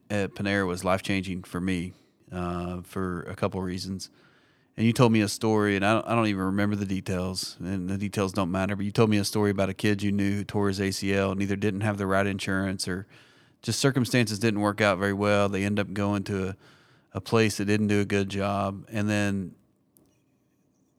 at Panera was life changing for me uh, for a couple of reasons. And you told me a story, and I don't, I don't even remember the details, and the details don't matter, but you told me a story about a kid you knew who tore his ACL and either didn't have the right insurance or just circumstances didn't work out very well. They end up going to a a place that didn't do a good job and then